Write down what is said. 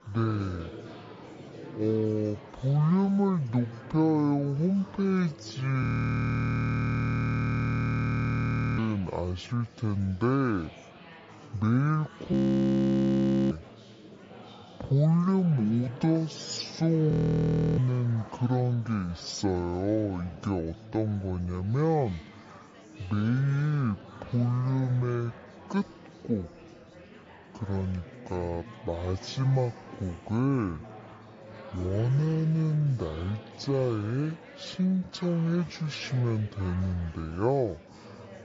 네, 어 볼륨을 높여요 홈페이지 분들은 아실 텐데. 매일 코너 볼륨 오더 송이라는 그런 게 있어요. 이게 어떤 거냐면 매일 볼륨의 끝곡, 그러니까 마지막 곡을 원하는 날짜에 신청해 주시면 되는데요.